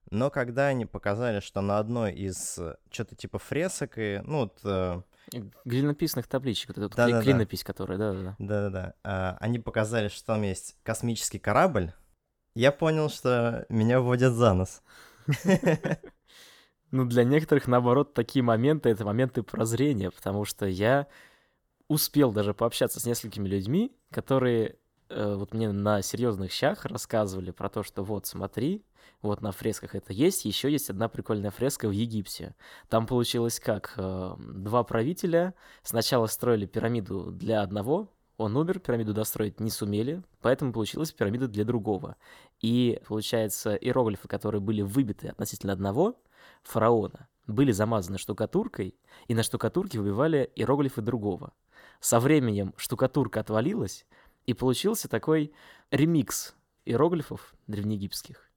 Но когда они показали, что на одной из что-то типа фресок и, ну, вот, uh... Глинописных табличек, вот, вот да, да, которая, да-да-да. Да-да-да. Они показали, что там есть космический корабль, я понял, что меня вводят за нос. Ну, для некоторых, наоборот, такие моменты — это моменты прозрения, потому что я успел даже пообщаться с несколькими людьми, которые вот мне на серьезных щах рассказывали про то, что вот смотри, вот на фресках это есть, еще есть одна прикольная фреска в Египте. Там получилось как, два правителя сначала строили пирамиду для одного, он умер, пирамиду достроить не сумели, поэтому получилась пирамида для другого. И получается, иероглифы, которые были выбиты относительно одного фараона, были замазаны штукатуркой, и на штукатурке выбивали иероглифы другого. Со временем штукатурка отвалилась, и получился такой ремикс иероглифов древнеегипетских.